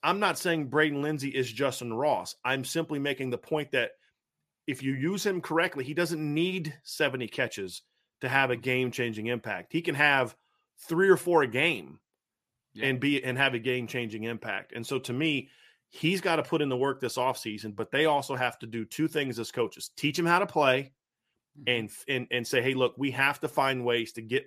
I'm not saying Braden Lindsay is Justin Ross. I'm simply making the point that if you use him correctly, he doesn't need seventy catches to have a game changing impact. He can have three or four a game yeah. and be and have a game changing impact. And so, to me, he's got to put in the work this offseason, But they also have to do two things as coaches: teach him how to play. And, and and say, hey, look, we have to find ways to get